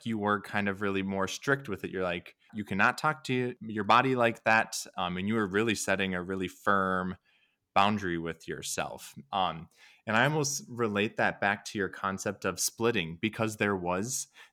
you were kind of really more strict with it you're like you cannot talk to your body like that um, and you were really setting a really firm boundary with yourself. Um, and I almost relate that back to your concept of splitting because there was